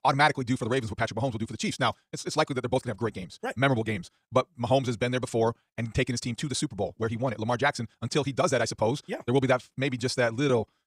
automatically do for the Ravens what Patrick Mahomes will do for the Chiefs. Now, it's, it's likely that they're both going to have great games, right? Memorable games, but Mahomes has been there before and taken his team to the Super Bowl where he won it. Lamar Jackson, until he does that, I suppose. Yeah, there will be that maybe just that little